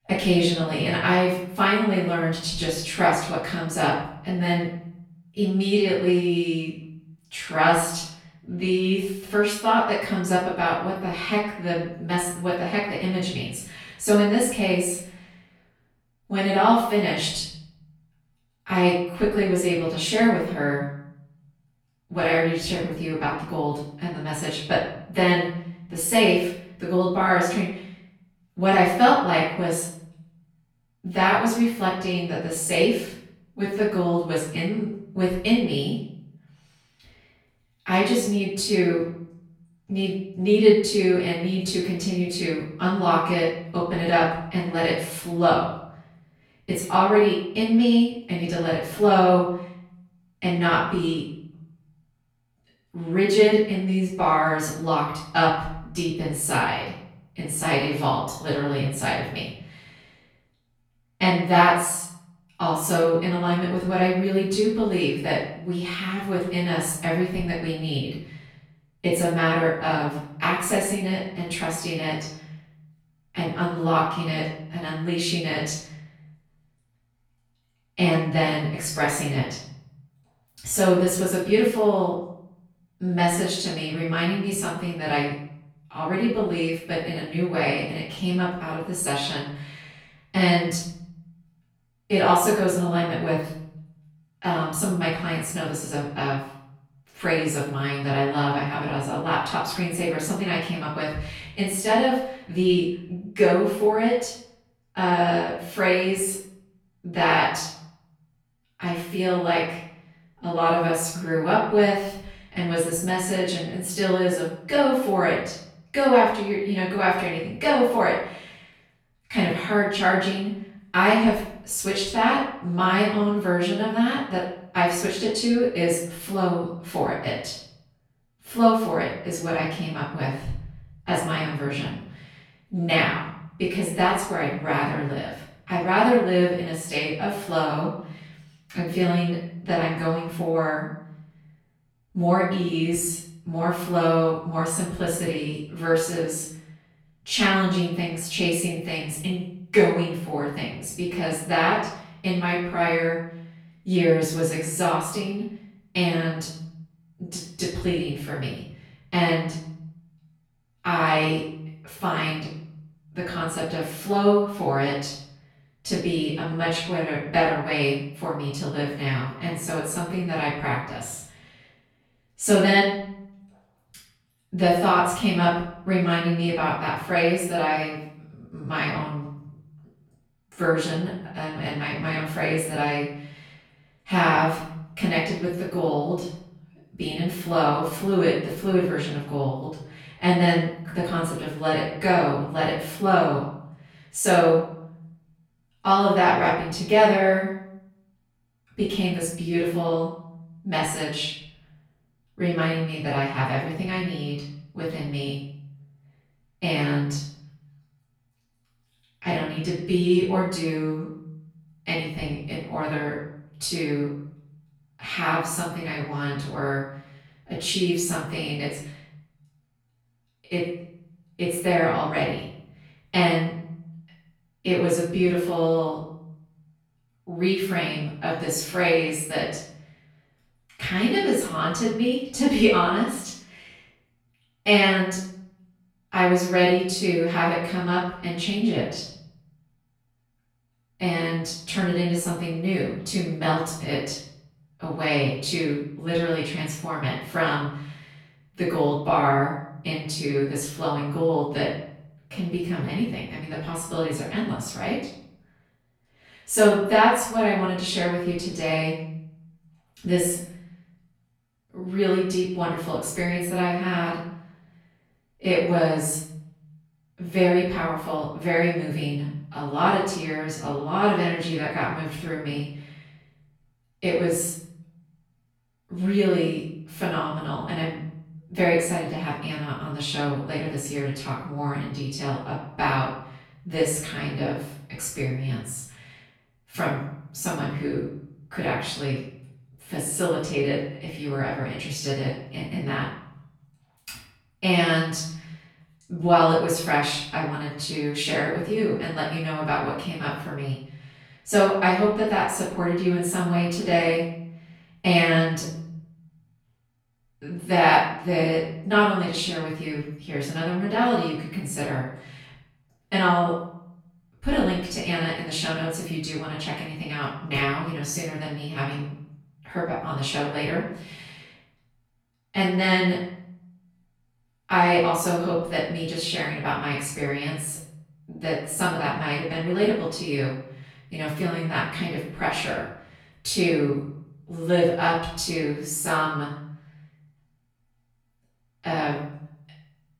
occasionally. And I've finally learned to just trust what comes up and then immediately trust the first thought that comes up about what the heck the mess, what the heck the image means. So in this case, when it all finished, I quickly was able to share with her what I already shared with you about the gold and the message. But then the safe, the gold bars, training, what I felt like was that was reflecting that the safe with the gold was in within me. I just need to need needed to and need to continue to unlock it, open it up, and let it flow. It's already in me. I need to let it flow and not be rigid in these bars, locked up deep inside, inside a vault, literally inside of me. And that's also in alignment with what I really do believe that we have within us everything that we need. It's a matter of accessing it and trusting it and unlocking it and unleashing it. And then expressing it. So, this was a beautiful message to me, reminding me something that I already believe, but in a new way. And it came up out of the session. And it also goes in alignment with um, some of my clients. Know this is a, a phrase of mine that I love. I have it as a laptop screensaver, something I came up with. Instead of the go for it uh, phrase that. I feel like a lot of us grew up with and was this message and, and still is of go for it. Go after your, you know, go after anything, go for it. Kind of hard charging. I have switched that. My own version of that that I've switched it to is flow for it. Flow for it is what I came up with as my own version. Now, because that's where I'd rather live. I'd rather live in a state of flow. I'm feeling that I'm going for more ease, more flow, more simplicity versus challenging things, chasing things, and going for things because that in my prior years was exhausting and d- depleting for me. And I find the concept of flow for it. To be a much better way for me to live now. And so it's something that I practice. So then the thoughts came up, reminding me about that phrase that I, my own version and, and my, my own phrase that I have connected with the gold, being in flow, fluid, the fluid version of gold. And then the concept of let it go, let it flow. So all of that wrapping together became this beautiful message reminding me that I have everything I need within me and i don't need to be or do anything in order to have something i want or achieve something it's it it's there already and it was a beautiful reframe of this phrase that kind of has haunted me, to be honest. And I was ready to have it come up and change it and turn it into something new, to melt it away, to literally transform it from the gold bar into this flowing gold that. Can become anything. I mean, the possibilities are endless, right? So that's what I wanted to share with you today. This really deep, wonderful experience that I had. It was very powerful, very moving. A lot of tears, a lot of energy that got moved through me. It was really phenomenal. And I'm very excited to have Anna on the show later this year to talk more in detail about this kind of experience from someone who could actually facilitate it if you were ever interested in that. And while it was fresh, I wanted to share it with you and let you know about what came up for me. So I hope that that supported you in some way today. And that the not only to share with you, here's another modality you could consider. And I'll put a link to Anna in the show notes if you do want to check anything out now, you know, sooner than me having her on the show later. And then I also hope that me just sharing about my experience that some of that might have been relatable to you, you know, feeling that kind of pressure to live up to some. A